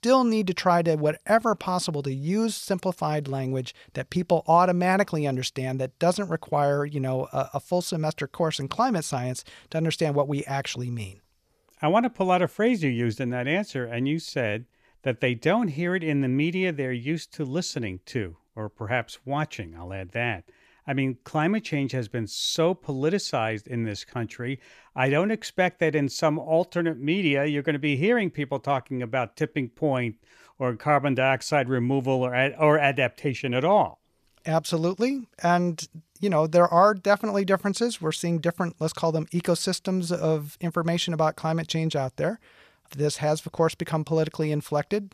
need to try to whatever possible to use simplified language that people automatically understand that doesn't require you know a, a full semester course in climate science to understand what we actually mean i want to pull out a phrase you used in that answer and you said that they don't hear it in the media they're used to listening to or perhaps watching i'll add that I mean climate change has been so politicized in this country I don't expect that in some alternate media you're going to be hearing people talking about tipping point or carbon dioxide removal or or adaptation at all Absolutely and you know there are definitely differences we're seeing different let's call them ecosystems of information about climate change out there this has, of course, become politically inflected,